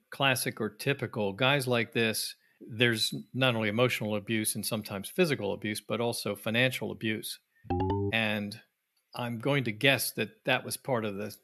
classic or typical, guys like this there's not only emotional abuse and sometimes physical abuse but also financial abuse and i'm going to guess that that was part of the